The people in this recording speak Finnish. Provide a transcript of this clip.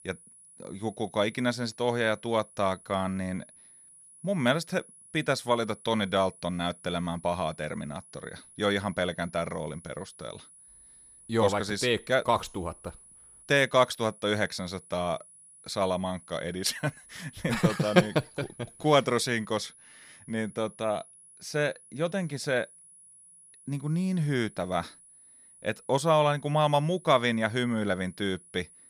ja kuka ikinä sen sitten ohjaaja tuottaakaan, niin mun mielestä he pitäisi valita Tony Dalton näyttelemään pahaa Terminaattoria, jo ihan pelkän tämän roolin perusteella. Joo, Koska vaikka siis... 2000 T2900 Salamankka Edison, niin tuota, niin, ku, niin tuota, se jotenkin se niin, niin, hyytävä, että osaa olla niin kuin maailman mukavin ja hymyilevin tyyppi,